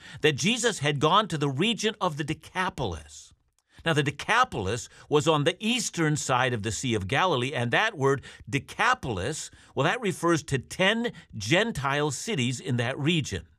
that Jesus had gone to the region of the Decapolis. Now, the Decapolis was on the eastern side of the Sea of Galilee, and that word, Decapolis, well, that refers to 10 Gentile cities in that region.